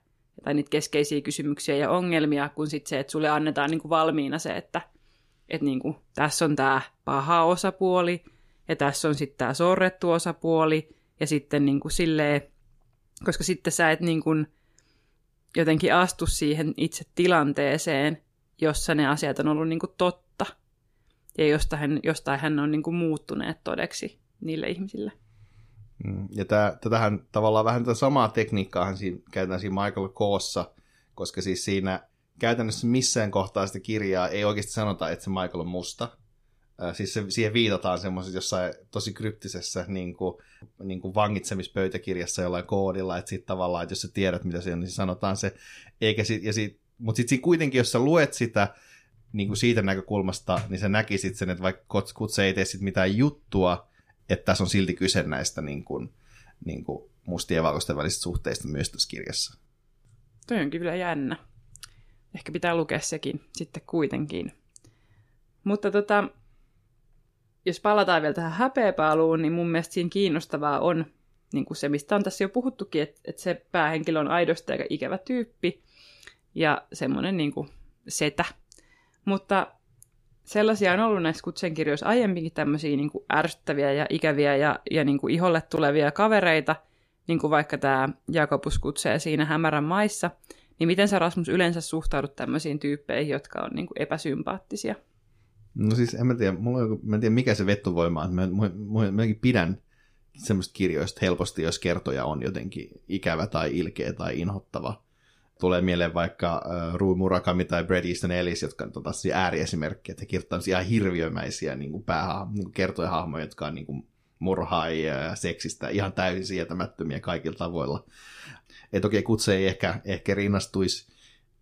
tai niitä keskeisiä kysymyksiä ja ongelmia, kun sitten se, että sulle annetaan niinku valmiina se, että et niinku, tässä on tämä paha osapuoli ja tässä on sitten tämä sorrettu osapuoli. Ja sitten niinku silleen, koska sitten sä et niinku jotenkin astu siihen itse tilanteeseen, jossa ne asiat on ollut niinku totta ja jostain, jostain hän on niinku muuttuneet todeksi niille ihmisille. Ja tämähän, tavallaan vähän tätä samaa tekniikkaa hän käytetään siinä Michael Koossa, koska siis siinä käytännössä missään kohtaa sitä kirjaa ei oikeasti sanota, että se Michael on musta. Siis siihen viitataan semmoisessa jossain tosi kryptisessä niin kuin, niin kuin vangitsemispöytäkirjassa jollain koodilla, että tavallaan, että jos sä tiedät, mitä se on, niin sanotaan se. Eikä sit, ja sit, mutta sitten kuitenkin, jos sä luet sitä niin kuin siitä näkökulmasta, niin sä näkisit sen, että vaikka kutsu ei tee mitään juttua, että tässä on silti kyse näistä niin, kuin, niin kuin mustien ja välisistä suhteista myös tässä kirjassa. Tuo on kyllä jännä. Ehkä pitää lukea sekin sitten kuitenkin. Mutta tota, jos palataan vielä tähän häpeäpaaluun, niin mun mielestä siinä kiinnostavaa on niin kuin se, mistä on tässä jo puhuttukin, että, että, se päähenkilö on aidosti aika ikävä tyyppi ja semmoinen niin kuin setä. Mutta Sellaisia on ollut näissä kutsenkirjoissa aiemminkin, tämmöisiä niin ärsyttäviä ja ikäviä ja, ja niin kuin iholle tulevia kavereita, niin kuin vaikka tämä Jakobus kutsee siinä hämärän maissa. Niin miten sä Rasmus yleensä suhtaudut tämmöisiin tyyppeihin, jotka on niin kuin epäsympaattisia? No siis en mä tiedä, mulla on, mä en tiedä mikä se vetovoima on. Mä, mä, mä, mäkin pidän semmoista kirjoista helposti, jos kertoja on jotenkin ikävä tai ilkeä tai inhottava tulee mieleen vaikka Rui Murakami tai Brad Easton Ellis, jotka ovat ääriesimerkkejä, että he ihan hirviömäisiä niin pää, kertoja hahmoja, jotka on ja niin seksistä ihan täysin sietämättömiä kaikilla tavoilla. et toki kutse ei ehkä, ehkä rinnastuisi